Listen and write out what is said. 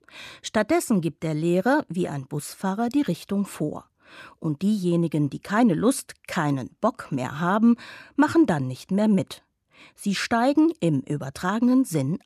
Stattdessen gibt der Lehrer wie ein Busfahrer die Richtung vor. Und diejenigen, die keine Lust, keinen Bock mehr haben, machen dann nicht mehr mit. Sie steigen im übertragenen Sinn